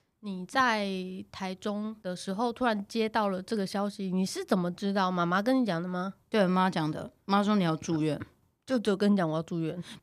你在台中的时候，突然接到了这个消息，你是怎么知道？妈妈跟你讲的吗？对，妈讲的。妈说你要住院，啊、就就跟你讲我要住院